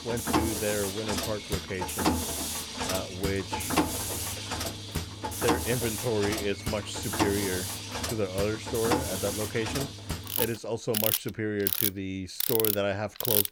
went to their winter park location, uh, which their inventory is much superior. To the other store at that location it is also much superior to the store that i have close